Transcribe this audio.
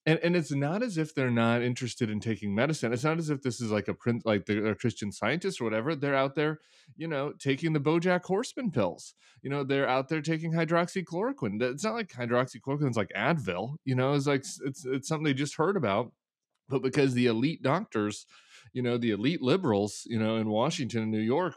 And and it's not as if they're not interested in taking medicine. It's not as if this is like a print, like the Christian scientist or whatever. They're out there, you know, taking the bojack horseman pills. You know, they're out there taking hydroxychloroquine. It's not like hydroxychloroquine is like Advil, you know, it's like it's, it's something they just heard about. But because the elite doctors you know, the elite liberals, you know, in Washington and New